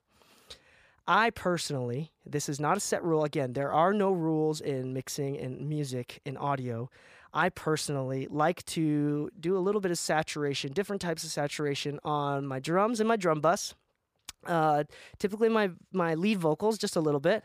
I personally, this is not a set rule again, there are no rules in mixing and music and audio. I personally like to do a little bit of saturation, different types of saturation on my drums and my drum bus. Uh, typically my my lead vocals just a little bit.